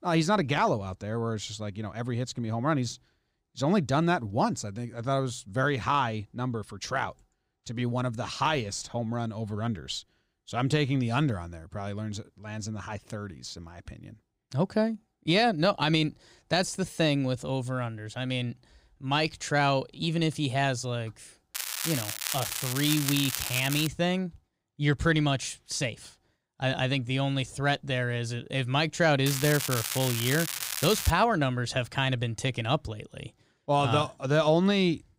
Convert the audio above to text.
no he's not a gallo out there where it's just like you know every hit's gonna be a home run he's he's only done that once i think i thought it was very high number for trout to be one of the highest home run over-unders so i'm taking the under on there probably lands lands in the high 30s in my opinion okay yeah no i mean that's the thing with over-unders i mean mike trout even if he has like you know a three-week hammy thing you're pretty much safe I, I think the only threat there is if mike trout is there for a full year those power numbers have kind of been ticking up lately well uh, the, the only